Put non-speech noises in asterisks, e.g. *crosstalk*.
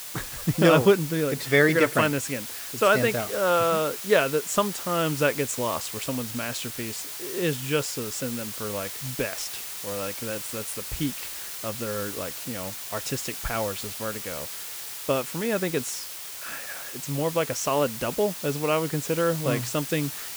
know, *laughs* *laughs* i wouldn't be like it's very different gonna find this again it so i think uh, yeah that sometimes that gets lost where someone's masterpiece is just to send them for like best or like that's that's the peak of their like you know artistic powers as vertigo but for me i think it's it's more of like a solid double is what i would consider like mm. something